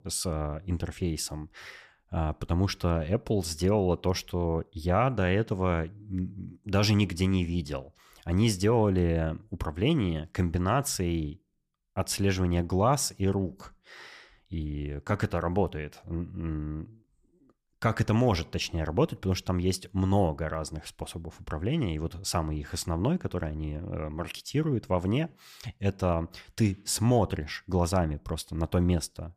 с интерфейсом. Потому что Apple сделала то, что я до этого даже нигде не видел. Они сделали управление комбинацией отслеживания глаз и рук. И как это работает. Как это может, точнее, работать, потому что там есть много разных способов управления, и вот самый их основной, который они маркетируют вовне, это ты смотришь глазами просто на то место,